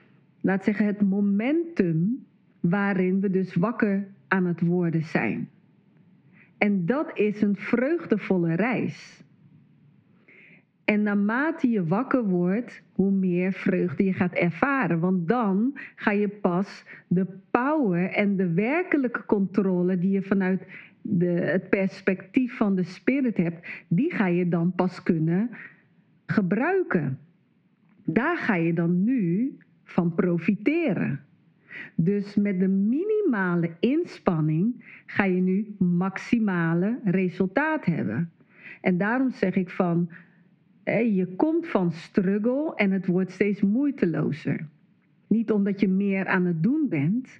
laat ik zeggen het momentum waarin we dus wakker aan het worden zijn. En dat is een vreugdevolle reis. En naarmate je wakker wordt hoe meer vreugde je gaat ervaren. Want dan ga je pas de power en de werkelijke controle die je vanuit de, het perspectief van de Spirit hebt, die ga je dan pas kunnen gebruiken. Daar ga je dan nu van profiteren. Dus met de minimale inspanning ga je nu maximale resultaat hebben. En daarom zeg ik van. Je komt van struggle en het wordt steeds moeitelozer. Niet omdat je meer aan het doen bent,